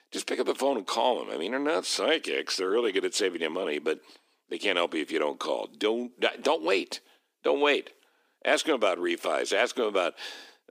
Just pick up the phone and call them. I mean, they're not psychics; they're really good at saving you money. But they can't help you if you don't call. Don't don't wait. Don't wait. Ask them about refis. Ask them about.